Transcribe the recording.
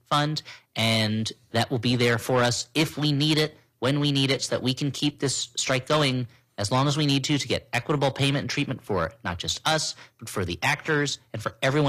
fund. And that will be there for us if we need it, when we need it, so that we can keep this strike going as long as we need to to get equitable payment and treatment for not just us but for the actors and for